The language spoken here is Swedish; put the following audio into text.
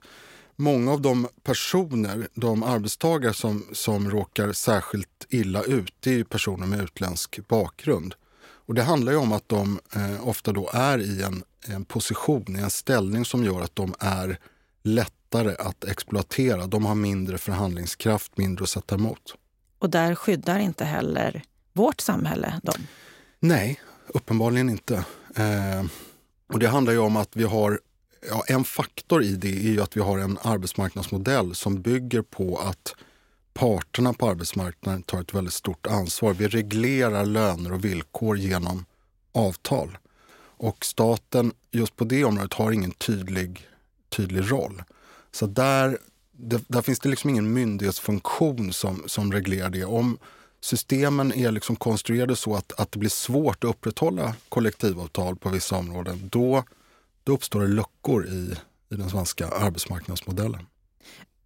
många av de personer, de arbetstagare som, som råkar särskilt illa ut, det är ju personer med utländsk bakgrund. Och Det handlar ju om att de eh, ofta då är i en, en position, i en ställning som gör att de är lättare att exploatera. De har mindre förhandlingskraft, mindre att sätta emot. Och där skyddar inte heller vårt samhälle dem? Nej, uppenbarligen inte. Eh, och Det handlar ju om att vi har Ja, en faktor i det är ju att vi har en arbetsmarknadsmodell som bygger på att parterna på arbetsmarknaden tar ett väldigt stort ansvar. Vi reglerar löner och villkor genom avtal. Och staten just på det området har ingen tydlig, tydlig roll. Så där, det, där finns det liksom ingen myndighetsfunktion som, som reglerar det. Om systemen är liksom konstruerade så att, att det blir svårt att upprätthålla kollektivavtal på vissa områden, då då uppstår det luckor i, i den svenska arbetsmarknadsmodellen.